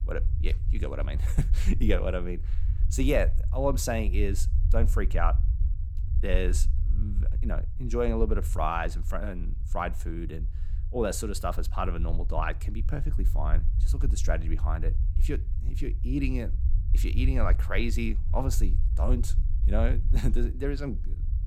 Whatever. Yeah, you get what I mean. you get what I mean. So yeah, all I'm saying is, don't freak out. There's, you know, enjoying a little bit of fries and fried food and all that sort of stuff as part of a normal diet can be perfectly fine. Just look at the strategy behind it. If you're if you're eating it, if you're eating it like crazy, obviously don't. You know, there is some